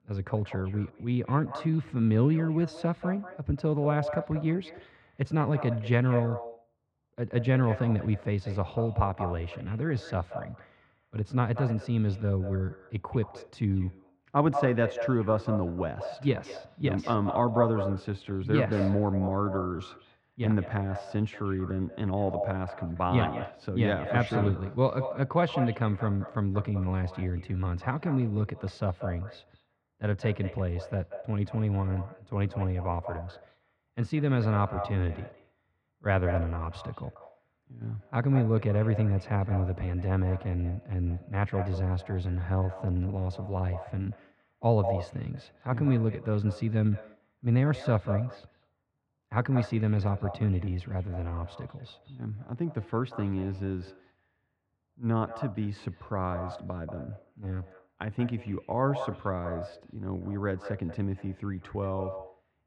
as a culture we we aren't too familiar with suffering up until the last couple of years it's not like a general a, a general thing that we face as a whole population now there is suffering but it's not it doesn't seem as though we're equipped to i would say that's true of us in the west yes yes um, um, our brothers and sisters there yes. have been more martyrs yeah. in the past century than in all the past combined yeah. so yeah, yeah for absolutely sure. well a, a question to come from, from looking in the last year and two months how can we look at the sufferings that have taken place that 2021 and 2020 have offered us and see them as an opportunity rather than an obstacle yeah. How can we look at everything that's happened with the pandemic and and natural disasters and health and loss of life and all of these things? How yeah. can we look at those and see them? I mean, they are sufferings. How can we see them as opportunities rather than obstacles? Yeah. I think the first thing is is not to be surprised by them. Yeah. I think if you are surprised, you know, we read 2 Timothy three twelve.